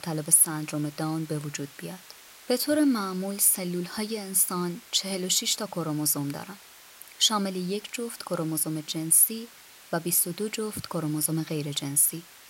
به سندروم دان به وجود بیاد؟ به طور معمول سلول های انسان 46 تا کروموزوم دارن. شامل یک جفت کروموزوم جنسی و 22 جفت کروموزوم غیر جنسی